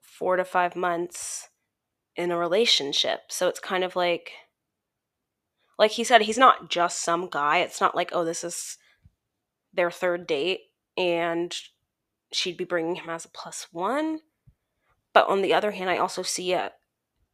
four to five months in a relationship so it's kind of like like he said he's not just some guy it's not like oh this is their third date and she'd be bringing him as a plus one but on the other hand i also see it